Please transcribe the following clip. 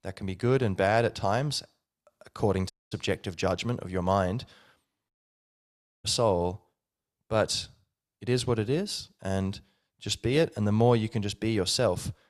That can be good and bad at times, according to subjective judgment of your mind your soul, but it is what it is and just be it. And the more you can just be yourself,